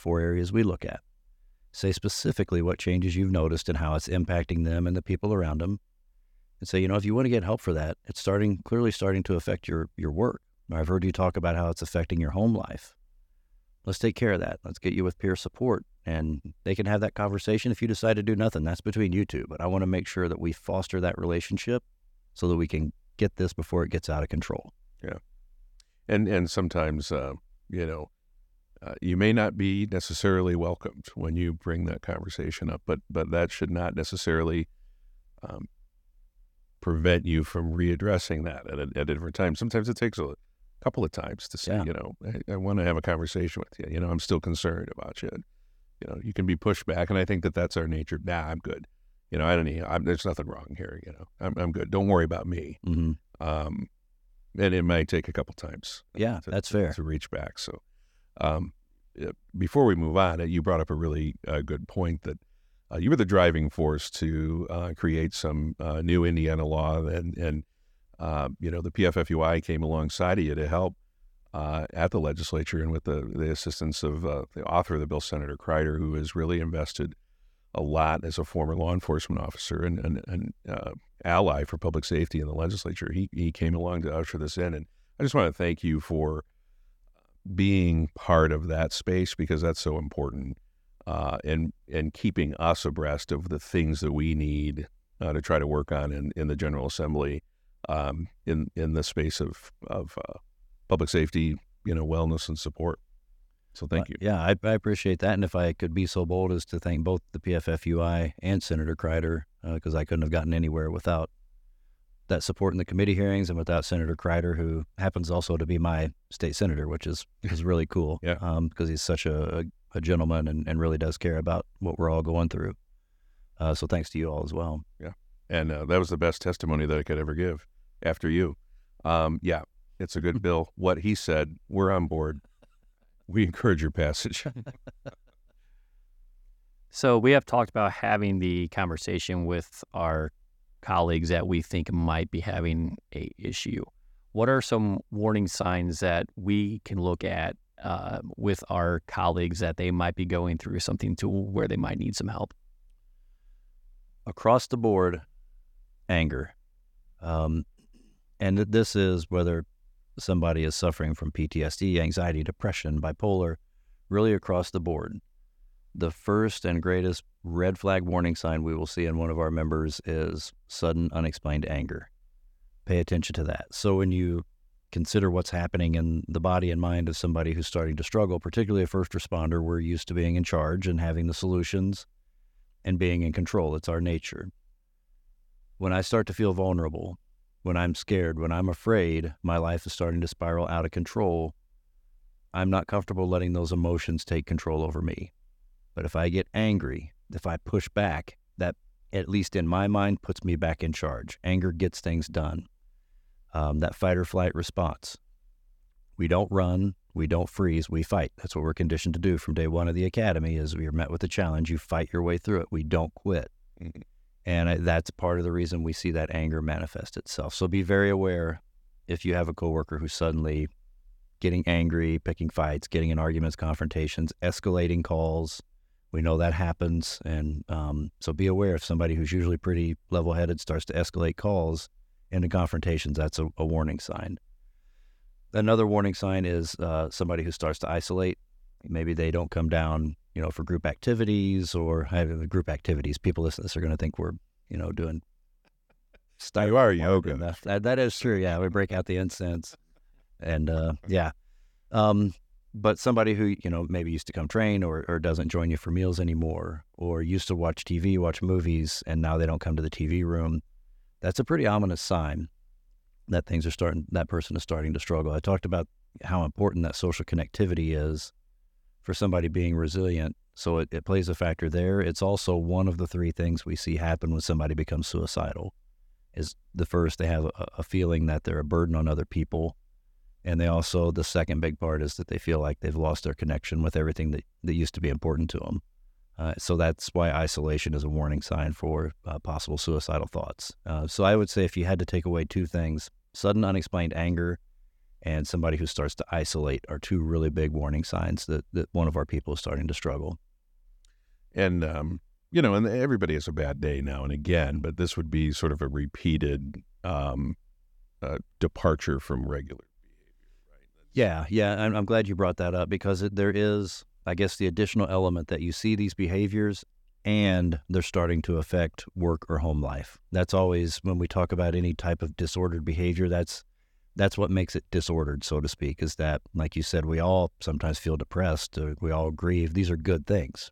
four areas we look at say specifically what changes you've noticed and how it's impacting them and the people around them and say you know if you want to get help for that it's starting clearly starting to affect your your work I've heard you talk about how it's affecting your home life let's take care of that let's get you with peer support and they can have that conversation if you decide to do nothing that's between you two but I want to make sure that we foster that relationship so that we can this before it gets out of control, yeah, and and sometimes, uh, you know, uh, you may not be necessarily welcomed when you bring that conversation up, but but that should not necessarily um prevent you from readdressing that at a, at a different time. Sometimes it takes a couple of times to say, yeah. you know, I, I want to have a conversation with you, you know, I'm still concerned about you, and, you know, you can be pushed back, and I think that that's our nature. nah I'm good you know i don't need i there's nothing wrong here you know i'm, I'm good don't worry about me mm-hmm. um and it may take a couple times yeah to, that's fair to, to reach back so um before we move on you brought up a really uh, good point that uh, you were the driving force to uh, create some uh, new indiana law and and uh, you know the pffui came alongside of you to help uh, at the legislature and with the the assistance of uh, the author of the bill senator kreider who is really invested a lot as a former law enforcement officer and an and, uh, ally for public safety in the legislature, he, he came along to usher this in. And I just want to thank you for being part of that space because that's so important uh, and and keeping us abreast of the things that we need uh, to try to work on in, in the General Assembly um, in in the space of of uh, public safety, you know, wellness and support. So, thank uh, you. Yeah, I, I appreciate that. And if I could be so bold as to thank both the PFFUI and Senator Kreider, because uh, I couldn't have gotten anywhere without that support in the committee hearings and without Senator Kreider, who happens also to be my state senator, which is is really cool because yeah. um, he's such a, a gentleman and, and really does care about what we're all going through. Uh, so, thanks to you all as well. Yeah. And uh, that was the best testimony that I could ever give after you. Um, yeah, it's a good bill. What he said, we're on board we encourage your passage so we have talked about having the conversation with our colleagues that we think might be having a issue what are some warning signs that we can look at uh, with our colleagues that they might be going through something to where they might need some help across the board anger um, and this is whether Somebody is suffering from PTSD, anxiety, depression, bipolar, really across the board. The first and greatest red flag warning sign we will see in one of our members is sudden unexplained anger. Pay attention to that. So, when you consider what's happening in the body and mind of somebody who's starting to struggle, particularly a first responder, we're used to being in charge and having the solutions and being in control. It's our nature. When I start to feel vulnerable, when I'm scared, when I'm afraid, my life is starting to spiral out of control. I'm not comfortable letting those emotions take control over me. But if I get angry, if I push back, that at least in my mind puts me back in charge. Anger gets things done. Um, that fight or flight response. We don't run. We don't freeze. We fight. That's what we're conditioned to do from day one of the academy. Is we are met with a challenge, you fight your way through it. We don't quit. And that's part of the reason we see that anger manifest itself. So be very aware if you have a coworker who's suddenly getting angry, picking fights, getting in arguments, confrontations, escalating calls. We know that happens. And um, so be aware if somebody who's usually pretty level headed starts to escalate calls into confrontations, that's a, a warning sign. Another warning sign is uh, somebody who starts to isolate. Maybe they don't come down. You know, for group activities or having I mean, group activities, people listening to this are going to think we're, you know, doing. We yoga. That. That, that is true. Yeah, we break out the incense, and uh, yeah, um, but somebody who you know maybe used to come train or, or doesn't join you for meals anymore or used to watch TV, watch movies, and now they don't come to the TV room. That's a pretty ominous sign that things are starting. That person is starting to struggle. I talked about how important that social connectivity is for somebody being resilient so it, it plays a factor there it's also one of the three things we see happen when somebody becomes suicidal is the first they have a, a feeling that they're a burden on other people and they also the second big part is that they feel like they've lost their connection with everything that, that used to be important to them uh, so that's why isolation is a warning sign for uh, possible suicidal thoughts uh, so i would say if you had to take away two things sudden unexplained anger and somebody who starts to isolate are two really big warning signs that, that one of our people is starting to struggle. And, um, you know, and everybody has a bad day now and again, but this would be sort of a repeated um, uh, departure from regular behavior. Right? Yeah. Yeah. I'm, I'm glad you brought that up because it, there is, I guess, the additional element that you see these behaviors and they're starting to affect work or home life. That's always when we talk about any type of disordered behavior, that's. That's what makes it disordered, so to speak. Is that, like you said, we all sometimes feel depressed. We all grieve. These are good things,